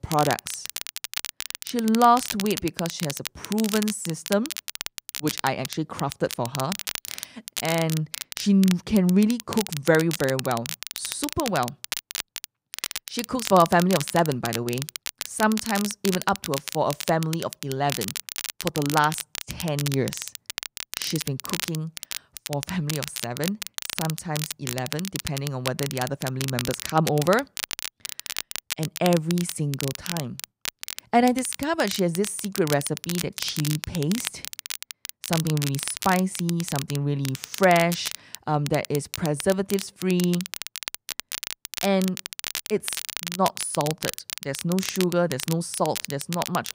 products she lost weight because she has a proven system which i actually crafted for her and she can really cook very very well super well she cooks for a family of seven by the way sometimes even up to a, for a family of 11 for the last 10 years she's been cooking for a family of seven Sometimes 11, depending on whether the other family members come over. And every single time. And I discovered she has this secret recipe that chili paste, something really spicy, something really fresh, um, that is preservatives free. And it's not salted. There's no sugar, there's no salt, there's not much